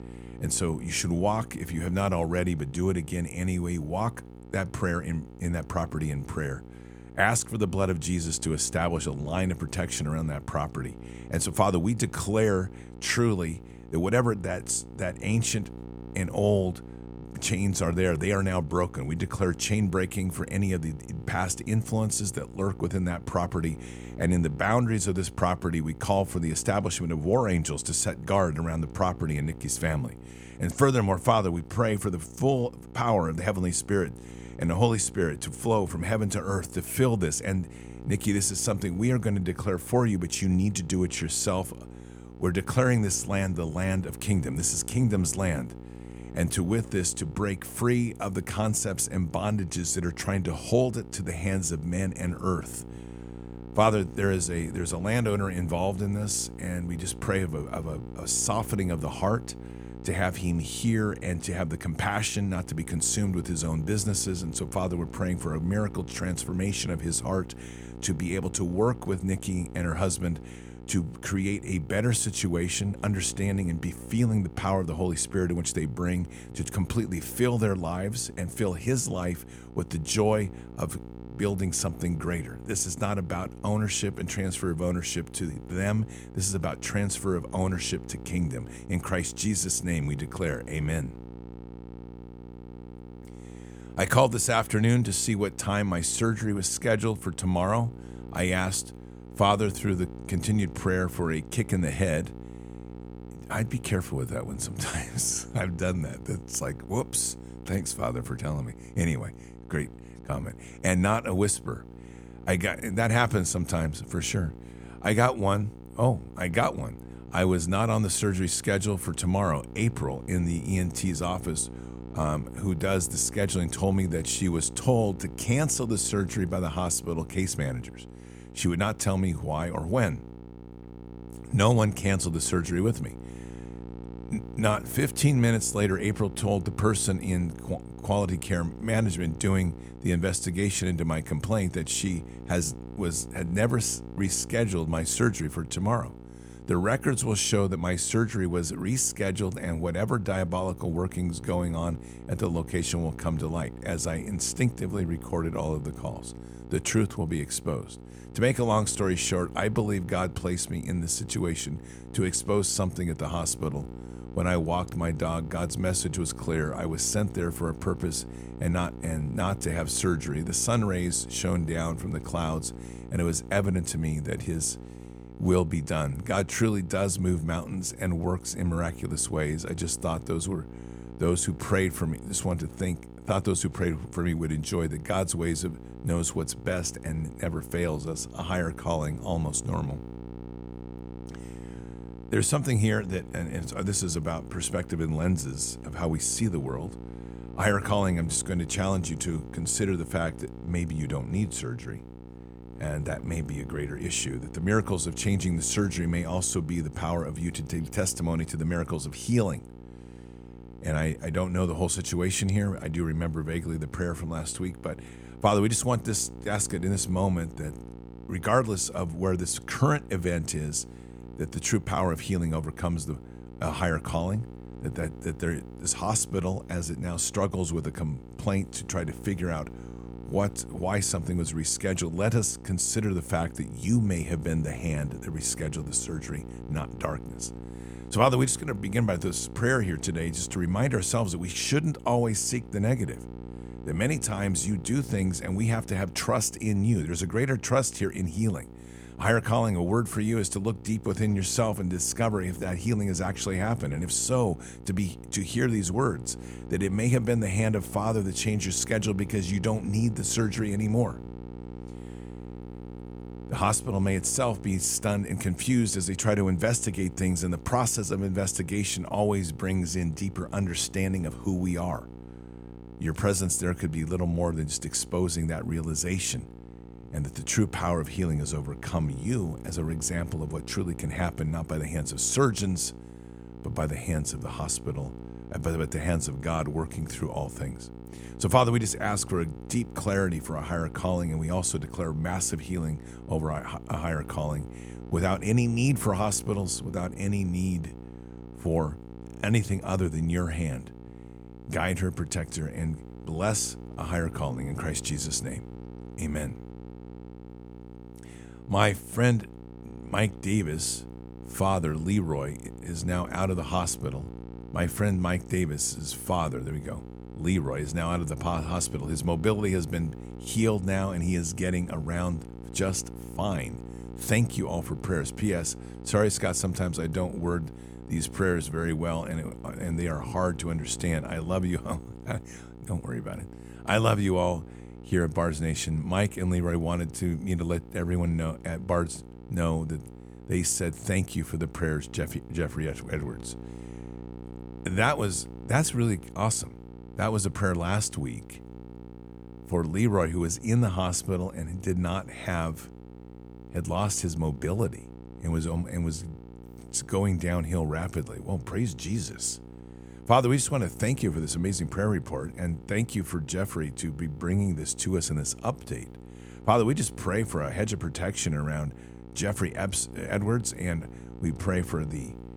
and so you should walk if you have not already but do it again anyway walk that prayer in, in that property in prayer ask for the blood of jesus to establish a line of protection around that property and so father we declare truly that whatever that's that ancient and old chains are there they are now broken we declare chain breaking for any of the past influences that lurk within that property and in the boundaries of this property we call for the establishment of war angels to set guard around the property and Nikki's family and furthermore father we pray for the full power of the heavenly spirit and the holy spirit to flow from heaven to earth to fill this and Nikki this is something we are going to declare for you but you need to do it yourself we're declaring this land the land of kingdom this is kingdom's land and to with this to break free of the concepts and bondages that are trying to hold it to the hands of men and earth. Father, there is a there's a landowner involved in this, and we just pray of a of a, a softening of the heart to have him hear and to have the compassion, not to be consumed with his own businesses. And so, Father, we're praying for a miracle transformation of his heart to be able to work with Nikki and her husband to create a better situation understanding and be feeling the power of the holy spirit in which they bring to completely fill their lives and fill his life with the joy of building something greater this is not about ownership and transfer of ownership to them this is about transfer of ownership to kingdom in christ jesus name we declare amen i called this afternoon to see what time my surgery was scheduled for tomorrow i asked Father through the continued prayer for a kick in the head, I'd be careful with that one. Sometimes I've done that. That's like, whoops! Thanks, Father, for telling me. Anyway, great comment and not a whisper. I got that happens sometimes for sure. I got one. Oh, I got one. I was not on the surgery schedule for tomorrow, April, in the ENT's office. Um, who does the scheduling told me that she was told to cancel the surgery by the hospital case managers. She would not tell me why or when. No one canceled the surgery with me. Not 15 minutes later, April told the person in quality care management doing the investigation into my complaint that she has, was, had never rescheduled my surgery for tomorrow. The records will show that my surgery was rescheduled, and whatever diabolical workings going on at the location will come to light as I instinctively recorded all of the calls. The truth will be exposed. To make a long story short, I believe God placed me in this situation to expose something at the hospital. When I walked my dog, God's message was clear. I was sent there for a purpose and not and not to have surgery. The sun rays shone down from the clouds, and it was evident to me that his will be done. God truly does move mountains and works in miraculous ways. I just thought those were those who prayed for me, just wanted to think, thought those who prayed for me would enjoy that God's ways of Knows what's best and never fails us. A higher calling, almost normal. There's something here that, and it's, this is about perspective and lenses of how we see the world. A higher calling, I'm just going to challenge you to consider the fact that maybe you don't need surgery, and that may be a greater issue. That the miracles of changing the surgery may also be the power of you to take testimony to the miracles of healing. And I, I don't know the whole situation here. I do remember vaguely the prayer from last week, but. Father, we just want this ask it in this moment that, regardless of where this current event is, that the true power of healing overcomes the a higher calling. That, that, that there, this hospital, as it now struggles with a complaint to try to figure out what why something was rescheduled. Let us consider the fact that you may have been the hand that rescheduled the surgery, not darkness. So, Father, we're just going to begin by this prayer here today, just to remind ourselves that we shouldn't always seek the negative. That many times you do things, and we have to have trust in you. There's a greater trust here in healing, a higher calling. A word for you is to look deep within yourself and discover if that healing has actually happened. And if so, to be to hear these words that it may have been the hand of Father that changed your schedule because you don't need the surgery anymore. The hospital may itself be stunned and confused as they try to investigate things, and the process of investigation always brings in deeper understanding of who we are your presence there could be little more than just exposing that realization and that the true power of healing has overcome you as an example of what truly can happen not by the hands of surgeons but by the hands of the hospital but by the hands of god working through all things so father we just ask for a deep clarity for a higher calling and we also declare massive healing over a higher calling without any need for hospitals without any need for anything other than your hand Guide her, protect her, and bless a higher calling in Christ Jesus' name. Amen. My friend Mike Davis' father, Leroy, is now out of the hospital. My friend Mike Davis' father, there we go. Leroy is now out of the hospital. His mobility has been healed now and he is getting around just fine. Thank you all for prayers. P.S. Sorry, Scott, sometimes I don't word. These prayers very well, and it, and they are hard to understand. I love you all. Don't worry about it. I love you all here at Bars Nation. Mike and Leroy wanted me to you know, let everyone know at Bars know that they said thank you for the prayers, Jeffrey Jeffrey Edwards. That was that's really awesome. That was a prayer last week for Leroy, who was in the hospital and did not have had lost his mobility and was and was. Going downhill rapidly. Well, praise Jesus. Father, we just want to thank you for this amazing prayer report and thank you for Jeffrey to be bringing this to us in this update. Father, we just pray for a hedge of protection around Jeffrey Edwards and we pray for the,